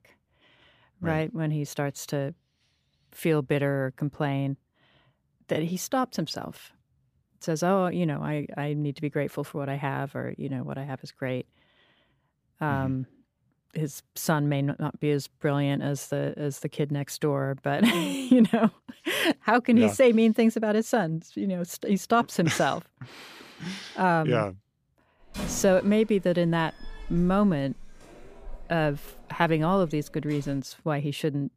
right, right. when he starts to feel bitter or complain that he stops himself says oh you know I, I need to be grateful for what i have or you know what i have is great um mm-hmm. his son may not be as brilliant as the as the kid next door but you know how can he yeah. say mean things about his son you know st- he stops himself um yeah so it may be that in that moment of having all of these good reasons why he shouldn't